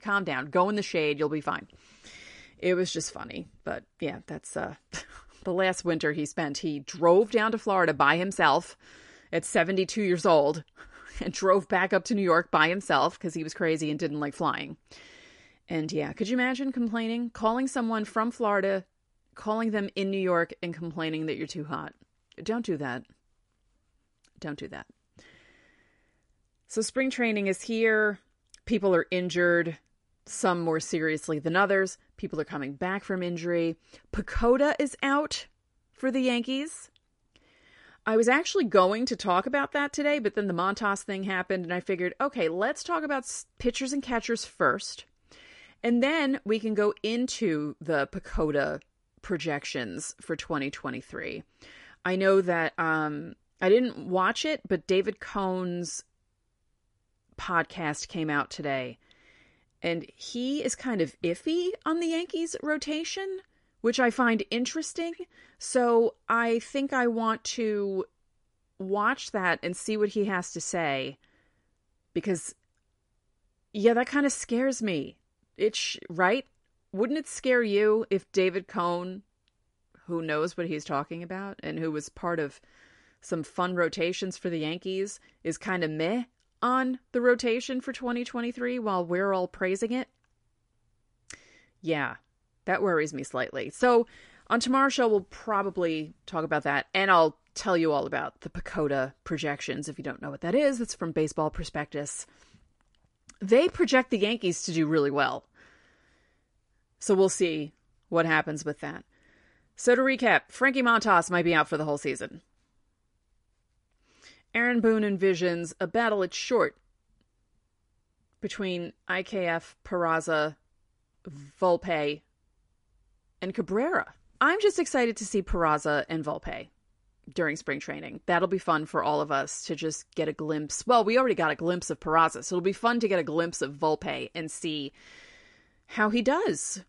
calm down. Go in the shade. You'll be fine. It was just funny. But yeah, that's uh the last winter he spent, he drove down to Florida by himself at 72 years old, and drove back up to New York by himself because he was crazy and didn't like flying. And yeah, could you imagine complaining? Calling someone from Florida, calling them in New York and complaining that you're too hot. Don't do that. Don't do that. So spring training is here, people are injured, some more seriously than others. People are coming back from injury. pacoda is out for the Yankees. I was actually going to talk about that today, but then the Montas thing happened, and I figured, okay, let's talk about pitchers and catchers first, and then we can go into the pacoda projections for 2023. I know that um, I didn't watch it, but David Cone's. Podcast came out today and he is kind of iffy on the Yankees rotation, which I find interesting. So I think I want to watch that and see what he has to say because, yeah, that kind of scares me. It's sh- right, wouldn't it scare you if David Cohn, who knows what he's talking about and who was part of some fun rotations for the Yankees, is kind of meh? on the rotation for 2023 while we're all praising it yeah that worries me slightly so on tomorrow's show we'll probably talk about that and i'll tell you all about the pakoda projections if you don't know what that is it's from baseball prospectus they project the yankees to do really well so we'll see what happens with that so to recap frankie montas might be out for the whole season Aaron Boone envisions a battle; it's short between IKF Parraza, Volpe, and Cabrera. I'm just excited to see Peraza and Volpe during spring training. That'll be fun for all of us to just get a glimpse. Well, we already got a glimpse of Peraza, so it'll be fun to get a glimpse of Volpe and see how he does.